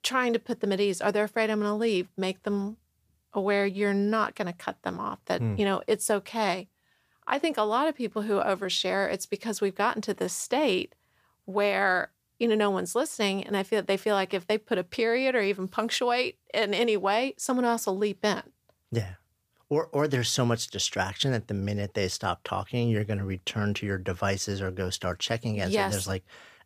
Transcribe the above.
trying to put them at ease are they afraid I'm going to leave make them aware you're not going to cut them off that hmm. you know it's okay I think a lot of people who overshare it's because we've gotten to this state where you know no one's listening and I feel that they feel like if they put a period or even punctuate in any way someone else will leap in yeah. Or or there's so much distraction that the minute they stop talking, you're gonna return to your devices or go start checking again. Yes. So there's like